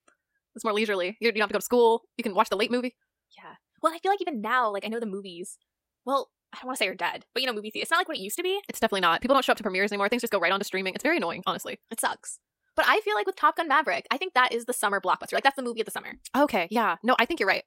it's more leisurely you you don't have to go to school you can watch the late movie yeah well and i feel like even now like i know the movies well i don't want to say you're dead but you know movie theater. it's not like what it used to be it's definitely not people don't show up to premieres anymore things just go right on to streaming it's very annoying honestly it sucks but i feel like with top gun maverick i think that is the summer blockbuster like that's the movie of the summer okay yeah no i think you're right